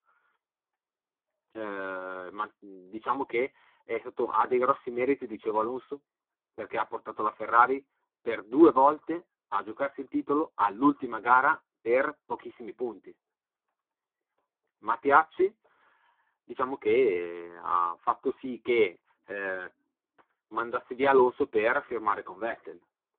ma diciamo che è stato, ha dei grossi meriti, diceva Alonso, perché ha portato la Ferrari per due volte a giocarsi il titolo all'ultima gara per pochissimi punti. Mattiacci diciamo che eh, ha fatto sì che eh, mandasse via Alonso per firmare con Vettel,